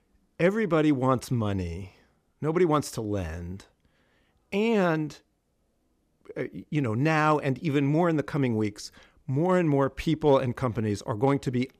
everybody wants money, nobody wants to lend, and you know now and even more in the coming weeks, more and more people and companies are going to be